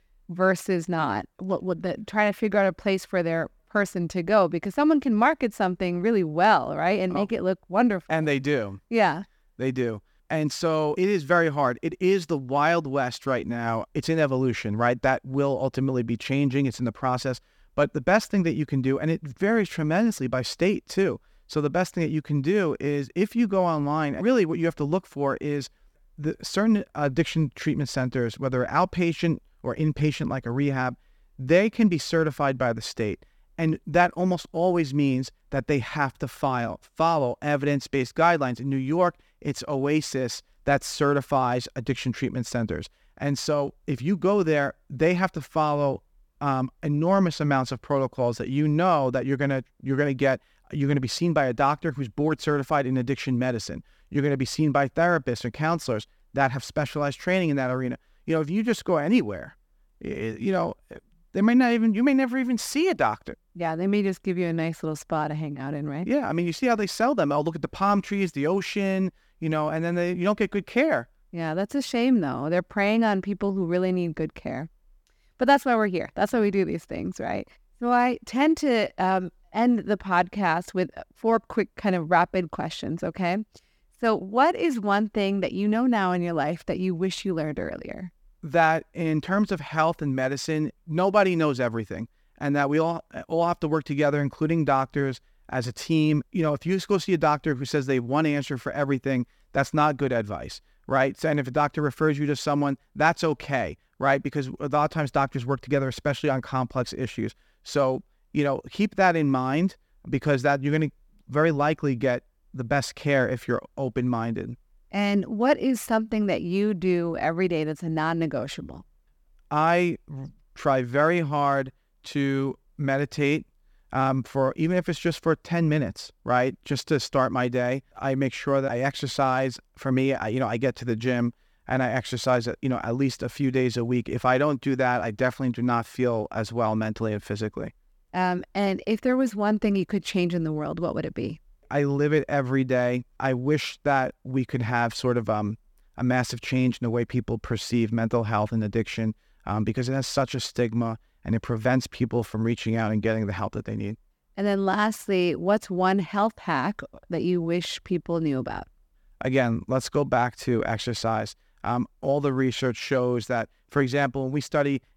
versus not? What would that try to figure out a place for their person to go because someone can market something really well, right? And make oh, it look wonderful. And they do. Yeah. They do. And so it is very hard. It is the wild west right now. It's in evolution, right? That will ultimately be changing. It's in the process. But the best thing that you can do, and it varies tremendously by state too. So the best thing that you can do is if you go online, really what you have to look for is the certain addiction treatment centers, whether outpatient or inpatient like a rehab, they can be certified by the state. And that almost always means that they have to file, follow evidence-based guidelines. In New York, it's OASIS that certifies addiction treatment centers. And so if you go there, they have to follow. Um, enormous amounts of protocols that you know that you're gonna you're gonna get you're gonna be seen by a doctor who's board certified in addiction medicine. You're gonna be seen by therapists or counselors that have specialized training in that arena. You know, if you just go anywhere, you know, they may not even you may never even see a doctor. Yeah, they may just give you a nice little spa to hang out in, right? Yeah, I mean, you see how they sell them. Oh, look at the palm trees, the ocean, you know, and then they, you don't get good care. Yeah, that's a shame though. They're preying on people who really need good care. But that's why we're here. That's why we do these things, right? So I tend to um, end the podcast with four quick kind of rapid questions, okay? So what is one thing that you know now in your life that you wish you learned earlier? That in terms of health and medicine, nobody knows everything and that we all, all have to work together, including doctors as a team. You know, if you just go see a doctor who says they want answer for everything, that's not good advice, right? And if a doctor refers you to someone, that's okay. Right. Because a lot of times doctors work together, especially on complex issues. So, you know, keep that in mind because that you're going to very likely get the best care if you're open-minded. And what is something that you do every day that's a non-negotiable? I r- try very hard to meditate um, for even if it's just for 10 minutes. Right. Just to start my day, I make sure that I exercise for me. I, you know, I get to the gym. And I exercise, you know, at least a few days a week. If I don't do that, I definitely do not feel as well mentally and physically. Um, and if there was one thing you could change in the world, what would it be? I live it every day. I wish that we could have sort of um, a massive change in the way people perceive mental health and addiction, um, because it has such a stigma and it prevents people from reaching out and getting the help that they need. And then, lastly, what's one health hack that you wish people knew about? Again, let's go back to exercise. Um, all the research shows that, for example, when we study